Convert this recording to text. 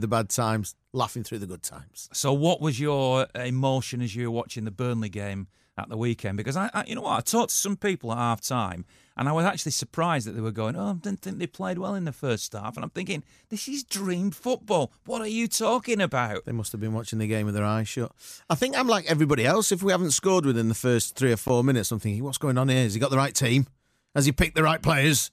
the bad times. Laughing through the good times. So what was your emotion as you were watching the Burnley game? At the weekend, because I, I you know, what I talked to some people at half time and I was actually surprised that they were going, Oh, I didn't think they played well in the first half. And I'm thinking, This is dream football. What are you talking about? They must have been watching the game with their eyes shut. I think I'm like everybody else. If we haven't scored within the first three or four minutes, I'm thinking, What's going on here? Has he got the right team? Has he picked the right players?